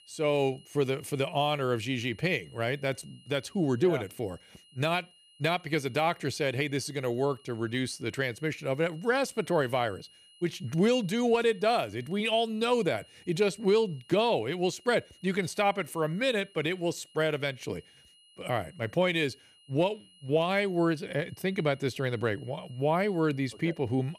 So for the for the honor of Xi Jinping, right? That's that's who we're doing yeah. it for, not. Not because a doctor said, "Hey, this is going to work to reduce the transmission of a respiratory virus," which will do what it does. It, we all know that it just will go; it will spread. You can stop it for a minute, but it will spread eventually. All right, my point is: what? Why were? Think about this during the break. Why, why were these okay. people whom